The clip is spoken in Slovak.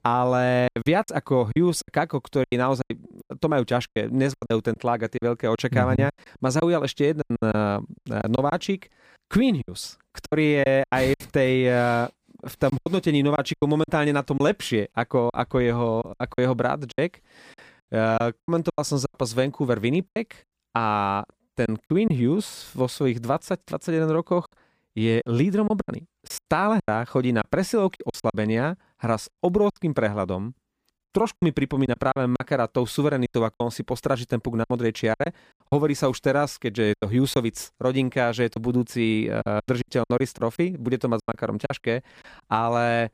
Ale viac ako Hughes a Kako, ktorí naozaj to majú ťažké, nezvládajú ten tlak a tie veľké očakávania, mm-hmm. ma zaujal ešte jeden nováčik. Queen Hughes, ktorý je aj v, tej, v tom hodnotení nováčikov momentálne na tom lepšie ako, ako, jeho, ako jeho brat Jack. Komentoval som zápas vancouver Winnipeg a ten Queen Hughes vo svojich 20-21 rokoch je lídrom obrany. Stále hra chodí na presilovky oslabenia hra s obrovským prehľadom. Trošku mi pripomína práve Makara tou suverenitou, ako on si postraží ten puk na modrej čiare. Hovorí sa už teraz, keďže je to Husovic rodinka, že je to budúci držiteľ Norris Trophy. Bude to mať s Makarom ťažké, ale